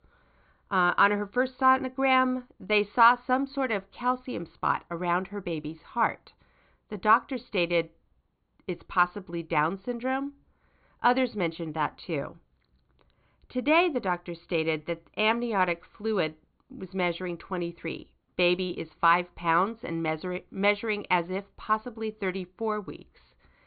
Uh, on her first sonogram, they saw some sort of calcium spot around her baby's heart. The doctor stated it's possibly Down syndrome. Others mentioned that too. Today, the doctor stated that amniotic fluid was measuring 23. Baby is five pounds and measuring as if possibly 34 weeks.